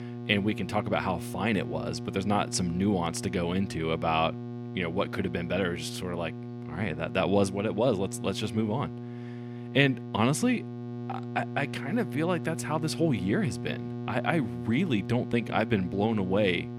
and we can talk about how fine it was. But there's not some nuance to go into about you know what could have been better. It's Just sort of like, all right, that that was what it was. Let's let's just move on. And honestly, I, I kind of feel like that's how this whole year has been. I, I really don't think I've been blown away